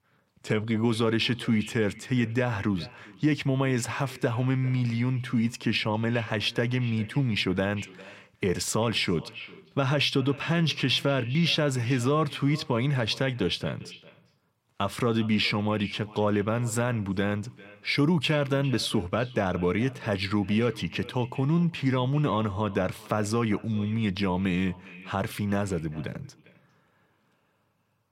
طبق گزارش توییتر طی ده روز یک ممایز هفته میلیون توییت که شامل هشتگ میتو میشدند ارسال شد و 85 کشور بیش از هزار توییت با این هشتگ داشتند. افراد بیشماری که غالبا زن بودند شروع کردند به صحبت درباره تجربیاتی که تا کنون پیرامون آنها در فضای عمومی جامعه حرفی نزده بودند.